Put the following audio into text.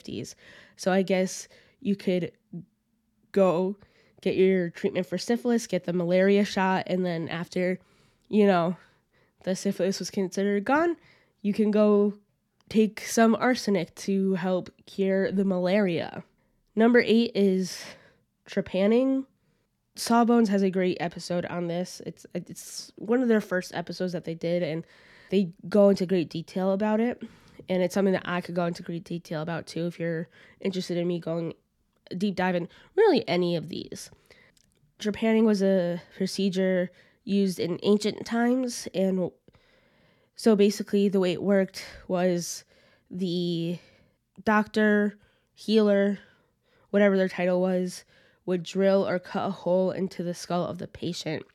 1950s. So I guess you could go get your treatment for syphilis, get the malaria shot, and then after, you know. The syphilis was considered gone. You can go take some arsenic to help cure the malaria. Number eight is trepanning. Sawbones has a great episode on this. It's it's one of their first episodes that they did, and they go into great detail about it. And it's something that I could go into great detail about too. If you're interested in me going a deep dive in really any of these, trepanning was a procedure used in ancient times and so basically the way it worked was the doctor healer whatever their title was would drill or cut a hole into the skull of the patient